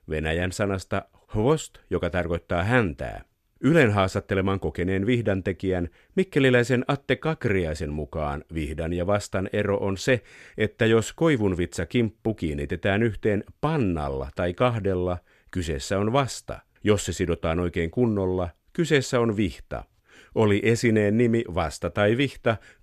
venäjän sanasta hvost, joka tarkoittaa häntää. Ylen haastattelemaan kokeneen vihdantekijän Mikkeliläisen Atte Kakriaisen mukaan vihdan ja vastan ero on se, että jos koivunvitsa kimppu kiinnitetään yhteen pannalla tai kahdella, kyseessä on vasta. Jos se sidotaan oikein kunnolla, kyseessä on vihta. Oli esineen nimi vasta tai vihta,